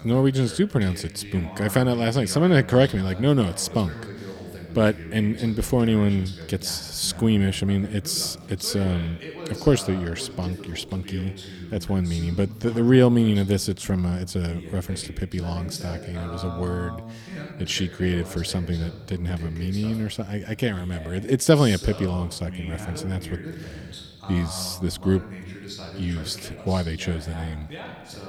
Norwegians do pronounce it "spunk." I found out last night. Someone had corrected me. Like, no, no, it's "spunk." But and and before anyone gets squeamish, I mean, it's it's um, of course that you're spunk, you're spunky. That's one meaning. But the, the real meaning of this it's from a, it's a reference to Pippi Longstocking. It was a word. That she created for something that didn't have a meaning or something—I I can't remember. It, it's definitely a Pippi Longstocking reference, and that's what these this group used. Why they chose the name,